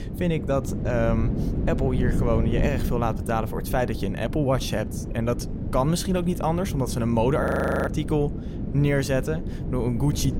Vind ik dat um, Apple hier gewoon je erg veel laat betalen. Voor het feit dat je een Apple Watch hebt. En dat kan misschien ook niet anders. Omdat ze een modeartikel neerzetten. Bedoel, een